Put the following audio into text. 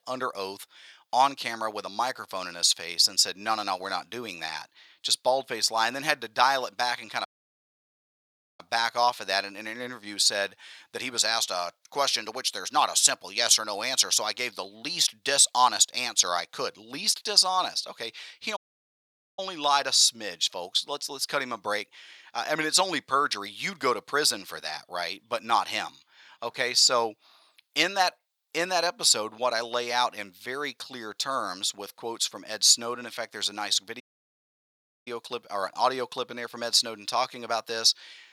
under oath on camera with a microphone in his face and said, "No, no, no, we're not doing that." Just bald-faced lie, and then had to dial it back and kind of back off of that. And in an interview, said that he was asked a question to which there's not a simple yes or no answer. So I gave the least dishonest answer I could. Least dishonest. Okay, he only lied a smidge, folks. Let's let's cut him a break. Uh, I mean, it's only perjury. You'd go to prison for that, right? But not him. Okay, so in that in that episode what i lay out in very clear terms with quotes from ed snowden in fact there's a nice video clip or an audio clip in there from ed snowden talking about this